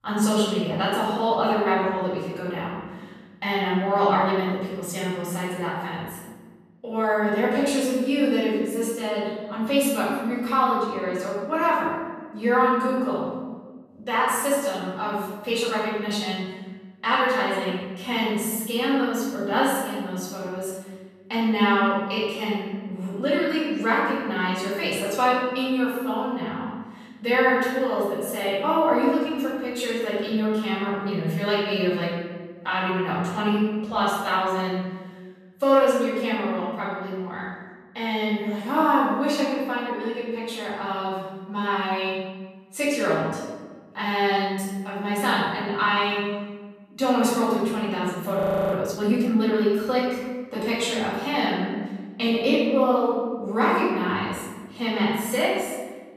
on social media. That's a whole other rabbit hole that we could go down and a moral argument that people stand on both sides of that fence. Or, there are pictures of you that have existed on Facebook from your college years or whatever. You're on Google. That system of facial recognition advertising can scan those or does scan those photos. And now it can r- literally recognize your face. That's why in your phone now, there are tools that say, Oh, are you looking for pictures like in your camera? You know, if you're like me, you have like, I don't even know, 20 plus thousand photos in your camera roll, probably more. And you're like, Oh, I wish I could find a really good picture of my six year old and of my son. And I don't want to scroll through 20,000 photos. Well, you can literally click. The picture of him and it will recognize him at six